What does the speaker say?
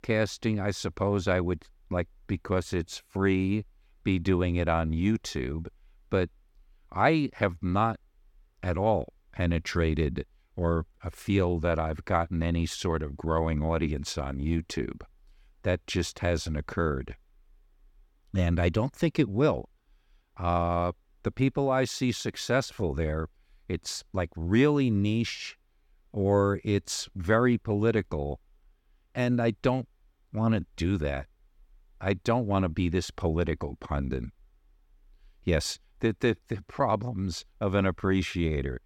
I suppose I would, like, because it's free, be doing it on YouTube. But I have not at all penetrated or a feel that I've gotten any sort of growing audience on YouTube that just hasn't occurred and I don't think it will uh the people I see successful there it's like really niche or it's very political and I don't want to do that I don't want to be this political pundit yes the, the the problems of an appreciator,